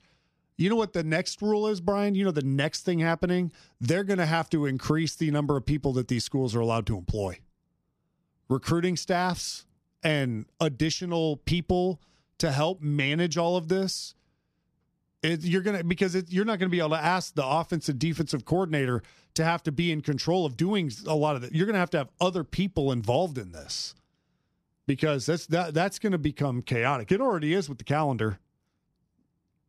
you know what the next rule is, Brian? You know, the next thing happening, they're going to have to increase the number of people that these schools are allowed to employ, recruiting staffs, and additional people to help manage all of this. It, you're going to, because it, you're not going to be able to ask the offensive defensive coordinator to have to be in control of doing a lot of that. You're going to have to have other people involved in this. Because that's that, that's going to become chaotic. It already is with the calendar.